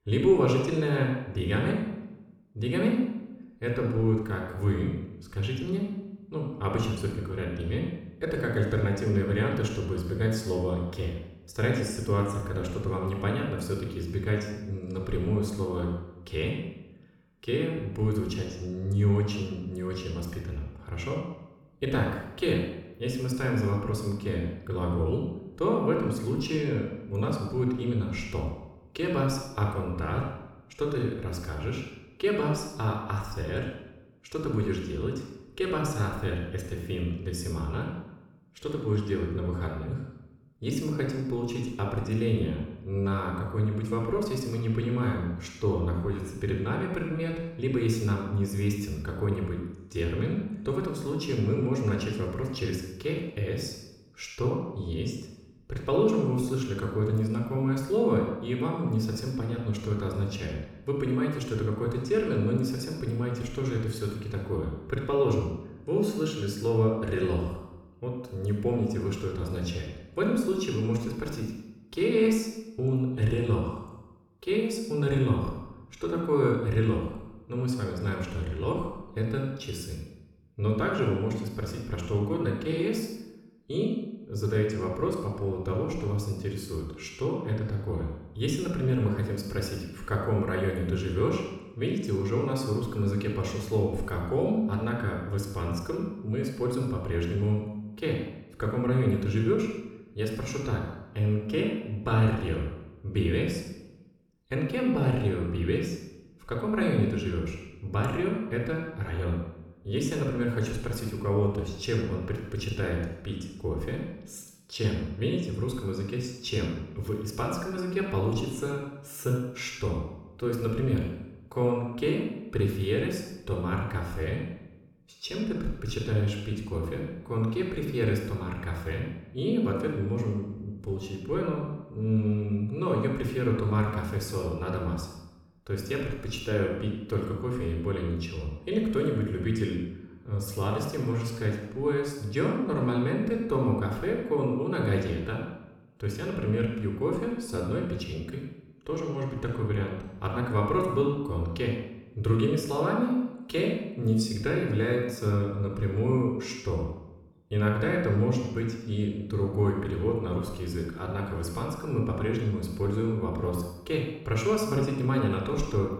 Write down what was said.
Либо уважительное «дигами», «дигами», это будет как «вы», «скажите мне», ну, обычно все-таки говорят диме. Это как альтернативные варианты, чтобы избегать слова «ке». Старайтесь в ситуациях, когда что-то вам непонятно, все-таки избегать напрямую слово «ке». «Ке» будет звучать не очень, не очень воспитанно. Хорошо? Итак, «ке». Если мы ставим за вопросом «ке» глагол, то в этом случае у нас будет именно «что». «Ке бас а «Что ты расскажешь?» «Ке бас а асер?» «Что ты будешь делать?» este fin Эстефин Десимана. Что ты будешь делать на выходных? Если мы хотим получить определение на какой-нибудь вопрос, если мы не понимаем, что находится перед нами предмет, либо если нам неизвестен какой-нибудь термин, то в этом случае мы можем начать вопрос через КС. Что есть? Предположим, вы услышали какое-то незнакомое слово, и вам не совсем понятно, что это означает. Вы понимаете, что это какой-то термин, но не совсем понимаете, что же это все-таки такое. Предположим, вы услышали слово релох. Вот не помните вы, что это означает. В этом случае вы можете спросить кейс умрелох. Кейс у нарелох. Что такое релох? Но ну, мы с вами знаем, что релох это часы. Но также вы можете спросить про что угодно. Кейс и задаете вопрос по поводу того, что вас интересует. Что это такое? Если, например, мы хотим спросить, в каком районе ты живешь, Видите, уже у нас в русском языке пошло слово «в каком», однако в испанском мы используем по-прежнему «ке». В каком районе ты живешь? Я спрошу так. «En qué barrio vives?» «En qué barrio vives?» В каком районе ты живешь? «Barrio» — это район. Если я, например, хочу спросить у кого-то, с чем он предпочитает пить кофе. С чем. Видите, в русском языке с чем. В испанском языке получится с что. То есть, например, con qué prefieres tomar café? С чем ты предпочитаешь пить кофе? Con qué prefieres tomar café? И в ответ мы можем получить bueno. No, yo prefiero tomar café solo, nada más. То есть я предпочитаю пить только кофе и более ничего. Или кто-нибудь любитель э, сладости может сказать «Пуэс, тому кафе кон газета». То есть я, например, пью кофе с одной печенькой. Тоже может быть такой вариант. Однако вопрос был «кон ке». Другими словами, «ке» не всегда является напрямую «что». Иногда это может быть и другой перевод на русский язык, однако в испанском мы по-прежнему используем вопрос «ке». Прошу вас обратить внимание на то, что